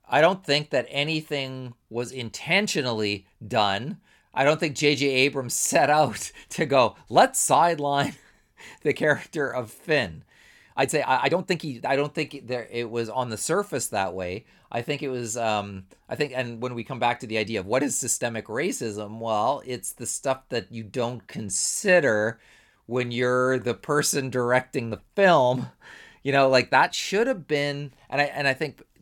i don't think that anything was intentionally done i don't think jj abrams set out to go let's sideline the character of finn i'd say i don't think he i don't think it was on the surface that way i think it was um, i think and when we come back to the idea of what is systemic racism well it's the stuff that you don't consider when you're the person directing the film you know like that should have been and i, and I think